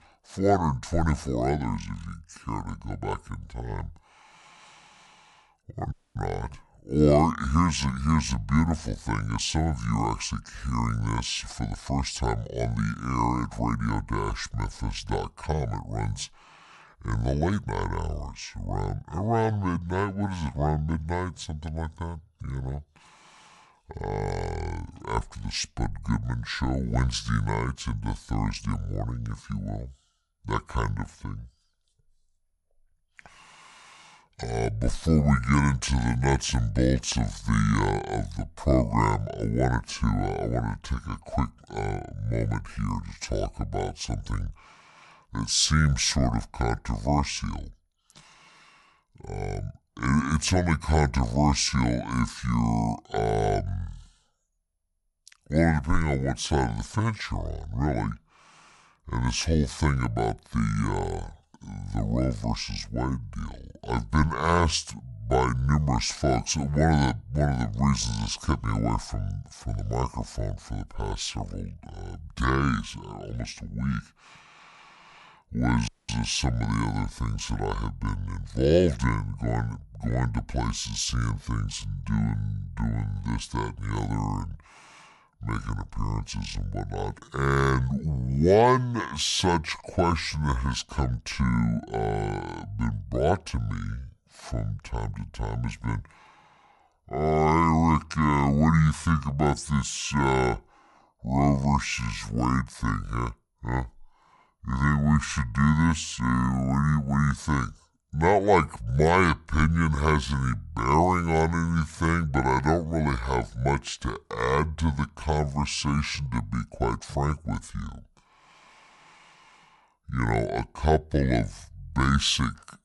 424 others if you care to go back in time. Or not? Or here's a, here's a beautiful thing. As some of you are actually hearing this for the first time on the air at radio mephiscom It runs in the late night hours around around midnight. What is it? Around midnight? Something like that? You know, uh, after the Spud Goodman show Wednesday nights into Thursday morning, if you will. That kind of thing. Uh, before we get into the nuts and bolts of the uh, of the program, I wanted to uh, I wanted to take a quick uh, moment here to talk about something that seems sort of controversial. Um, it, it's only controversial if you're, um, well, depending on what side of the fence you're on really. And this whole thing about the, uh, the Roe versus Wade deal, I've been asked by numerous folks. One of the, one of the reasons this kept me away from, from the microphone for the past several uh, days, almost a week was uh, some of the other things that I have been involved in going, going to places, seeing things and doing, doing this, that, and the other, and Making appearances and whatnot. And one such question that has come to, uh, been brought to me from time to time has been, All right, Rick, what do you think about this uh, Roe versus Wade thing? Huh? huh? You think we should do this? Uh, what, do you, what do you think? Not like my opinion has any bearing on anything, but I don't really have much to add to the conversation, to be quite frank with you. You know, a couple of basic